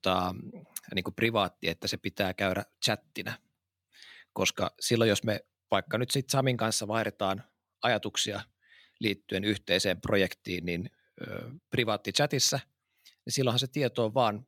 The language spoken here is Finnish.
niin kuin privaatti, että se pitää käydä chattina. Koska silloin, jos me vaikka nyt sitten Samin kanssa vaihdetaan ajatuksia liittyen yhteiseen projektiin, niin privaatti chatissa, niin silloinhan se tieto on vaan